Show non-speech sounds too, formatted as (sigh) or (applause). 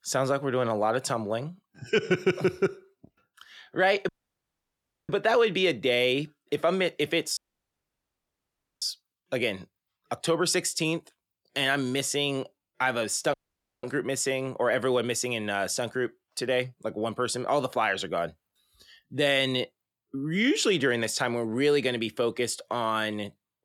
Sounds like we're doing a lot of tumbling. (laughs) (laughs) right. But that would be a day if I'm, if it's again, October 16th and I'm missing, I have a stunt group missing, or everyone missing in a stunt group today, like one person, all the flyers are gone. Then, usually during this time, we're really going to be focused on